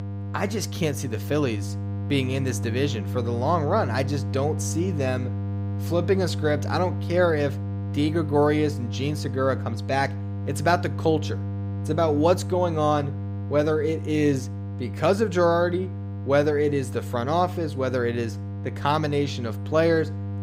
I just can't see the Phillies being in this division for the long run. I just don't see them flipping a script. I don't care if Dee Gregorius and Gene Segura comes back. It's about the culture. It's about what's going on, whether it is because of Girardi, whether it is the front office, whether it is the combination of players,